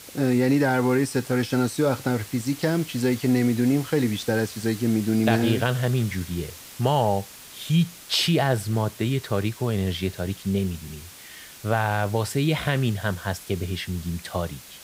یعنی درباره ستاره شناسی و اختر هم چیزایی که نمیدونیم خیلی بیشتر از چیزایی که میدونیم دقیقا uh- همین جوریه ما هیچی از ماده تاریک و انرژی تاریک نمیدونیم و واسه همین هم trek- هست که بهش میگیم